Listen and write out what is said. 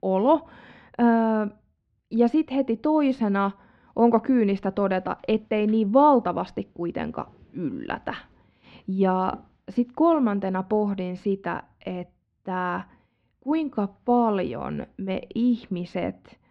olo. Öö, ja sitten heti toisena. Onko kyynistä todeta, ettei niin valtavasti kuitenkaan yllätä. Ja sitten kolmantena pohdin sitä, että kuinka paljon me ihmiset